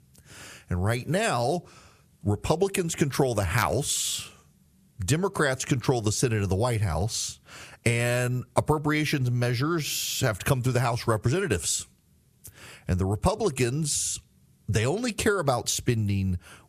And right now Republicans control the House. Democrats control the Senate and the White House, and appropriations measures have to come through the House of Representatives. And the Republicans, they only care about spending